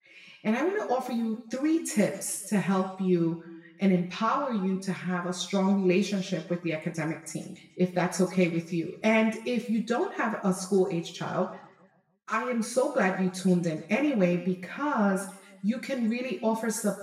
And I want to offer you three tips to help you and empower you to have a strong relationship with the academic team if that's okay with you. And if you don't have a school-age child, I am so glad you tuned in anyway because you can really offer